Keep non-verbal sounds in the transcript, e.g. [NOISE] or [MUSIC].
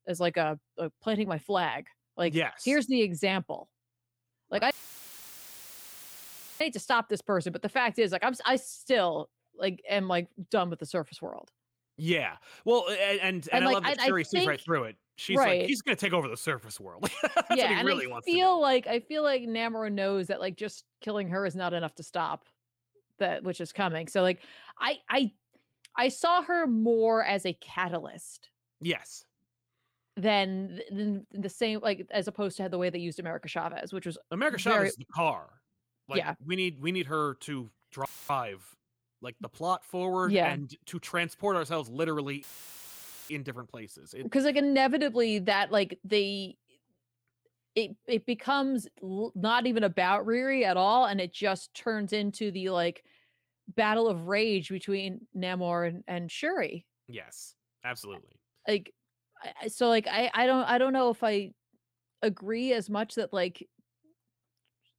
as like a, a planting my flag. Like, yes. here's the example. Like I need to stop this person, but the fact is like I'm I still like am like done with the surface world. Yeah. Well, and and, and, and I love like, that story sees right through it. She's right. like he's going to take over the surface world. [LAUGHS] That's yeah, what he and really I wants feel to like I feel like Namor knows that like just killing her is not enough to stop that which is coming. So like I I I saw her more as a catalyst. Yes. Than the, than the same like as opposed to the way they used America Chavez, which was America Chavez very- the car. Like, yeah we need we need her to drive like the plot forward yeah. and to transport ourselves literally in different places because it- like inevitably that like the it it becomes l- not even about riri at all and it just turns into the like battle of rage between namor and, and shuri yes absolutely like so like I, I don't i don't know if i agree as much that like